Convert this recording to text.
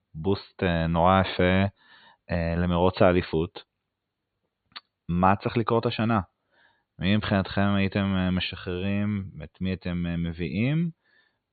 בוסט נורא יפה למרוץ האליפות, מה צריך לקרות השנה? האם מבחינתכם הייתם משחררים, את מי אתם מביאים,